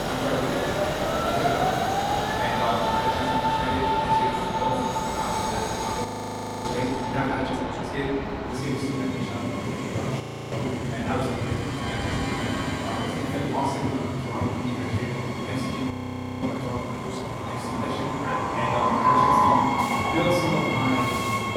And I'm forever grateful to them. Yeah. Because of that opportunity. That's dope. And um I had a chance to understand it and just get the thrill from the crowd. Yeah. Uh it was crazy. Then after that I had a chance to host Wiskid. Wiskid with Slim and MP Shout out to BBE and P Proud for show. And that was just another crazy concert for me. I had a chance to meet like I uh, what's his name? Femi Lawson, the, the Toronto comedian, Nigerian uh-huh. MC Imbona, like Toronto like host, mm-hmm. MC legend. Right. And um, I had a chance to build some of my